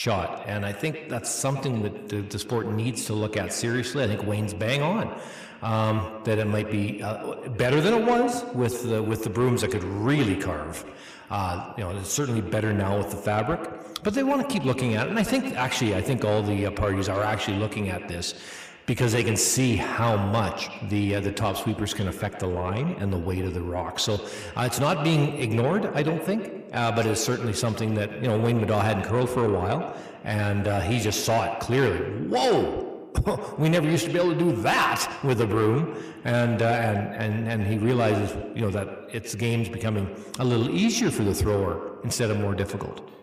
shot. And I think that's something that the, the sport needs to look at seriously. I think Wayne's bang on, um, that it might be uh, better than it was with the, with the brooms that could really carve, uh, you know, it's certainly better now with the fabric, but they want to keep looking at it. And I think actually, I think all the uh, parties are actually looking at this because they can see how much the, uh, the top sweepers can affect the line and the weight of the rock. So uh, it's not being ignored. I don't think. Uh, but it's certainly something that you know Wayne Maddow hadn't curled for a while, and uh, he just saw it clearly. Whoa, we never used to be able to do that with a broom and uh, and and and he realizes you know that it's games becoming a little easier for the thrower instead of more difficult.